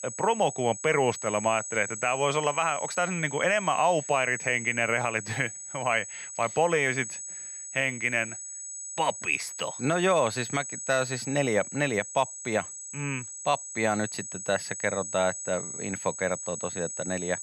promokuvan perusteella mä ajattelen, että tämä voisi olla vähän, onko tämä niin enemmän aupairit henkinen rehalit- vai, vai poliisit henkinen? Papisto. No joo, siis, mä, tää on siis neljä, neljä pappia, Mm. Pappia nyt sitten tässä kerrotaan, että info kertoo tosiaan, että neljä,